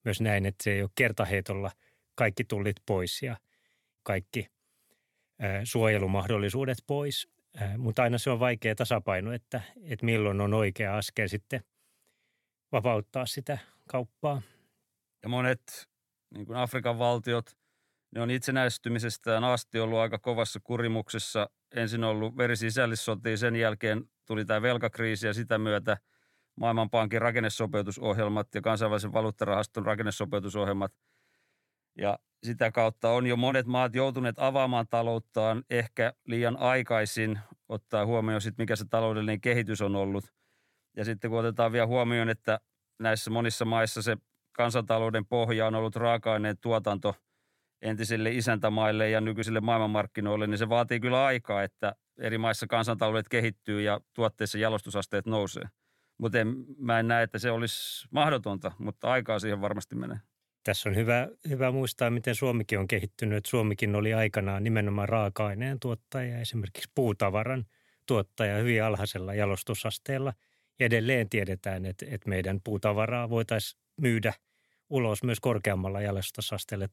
myös näin, että se ei ole kertaheitolla kaikki tullit pois ja kaikki ää, suojelumahdollisuudet pois. Ää, mutta aina se on vaikea tasapaino, että, että, milloin on oikea askel sitten vapauttaa sitä kauppaa. Ja monet niin kuin Afrikan valtiot – ne on itsenäistymisestään asti ollut aika kovassa kurimuksessa. Ensin ollut verisisällissotia, sen jälkeen tuli tämä velkakriisi ja sitä myötä Maailmanpankin rakennesopeutusohjelmat ja kansainvälisen valuuttarahaston rakennesopeutusohjelmat. Ja sitä kautta on jo monet maat joutuneet avaamaan talouttaan ehkä liian aikaisin, ottaa huomioon sitten, mikä se taloudellinen kehitys on ollut. Ja sitten kun otetaan vielä huomioon, että näissä monissa maissa se kansantalouden pohja on ollut raaka-aineen tuotanto – entisille isäntämaille ja nykyisille maailmanmarkkinoille, niin se vaatii kyllä aikaa, että eri maissa kansantaloudet kehittyy ja tuotteissa jalostusasteet nousee. Miten mä en näe, että se olisi mahdotonta, mutta aikaa siihen varmasti menee. Tässä on hyvä, hyvä muistaa, miten Suomikin on kehittynyt. Suomikin oli aikanaan nimenomaan raaka-aineen tuottaja, esimerkiksi puutavaran tuottaja hyvin alhaisella jalostusasteella. Edelleen tiedetään, että meidän puutavaraa voitaisiin myydä ulos myös korkeammalla jalostusasteella.